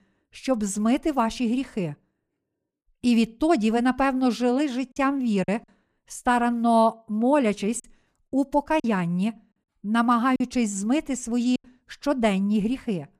щоб змити ваші гріхи? І відтоді ви, напевно, жили життям віри, старанно молячись у покаянні, намагаючись змити свої щоденні гріхи.